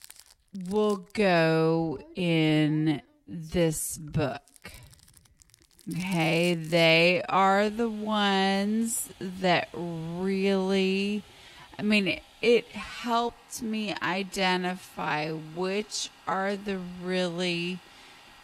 will go in this book. Okay, they are the ones that really I mean, it, it helped me identify which are the really